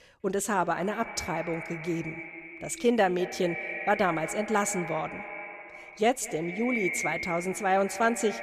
und es habe eine Abtreibung gegeben. Das Kindermädchen war damals entlassen worden. Jetzt im Juli 2022